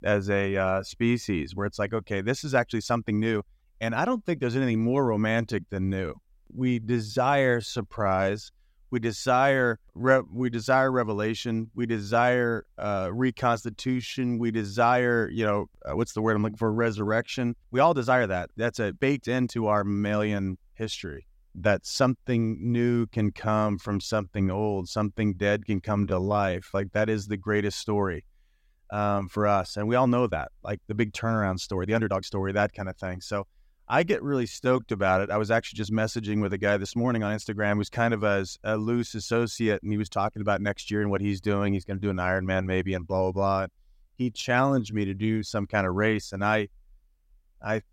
as a uh, species where it's like, okay, this is actually something new and I don't think there's anything more romantic than new. We desire surprise. We desire re- we desire revelation. We desire uh, reconstitution. We desire, you know, uh, what's the word I'm looking for? Resurrection. We all desire that. That's a baked into our mammalian history, that something new can come from something old, something dead can come to life. Like that is the greatest story um, for us. And we all know that, like the big turnaround story, the underdog story, that kind of thing. So I get really stoked about it I was actually just messaging with a guy this morning on Instagram who's kind of a, a loose associate and he was talking about next year and what he's doing he's gonna do an Ironman maybe and blah blah blah he challenged me to do some kind of race and I I,